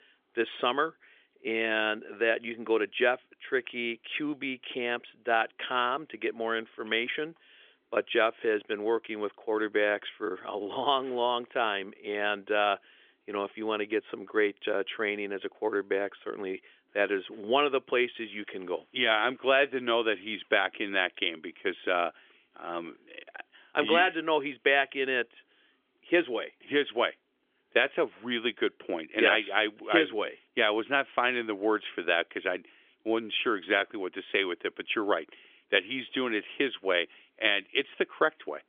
this summer, and that you can go to jefftrickyqbcamps.com dot to get more information. But Jeff has been working with quarterbacks for a long, long time, and uh, you know, if you want to get some great uh, training as a quarterback, certainly that is one of the places you can go. Yeah, I'm glad to know that he's back in that game because uh, um, I'm glad you... to know he's back in it. His way, his way, that's a really good point. And yes. I, I, I His way. Yeah, I was not finding the words for that because I wasn't sure exactly what to say with it. But you're right that he's doing it his way, and it's the correct way.